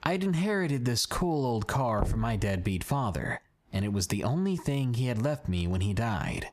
I'd inherited this cool old car from my deadbeat father, and it was the only thing he had left me when he died.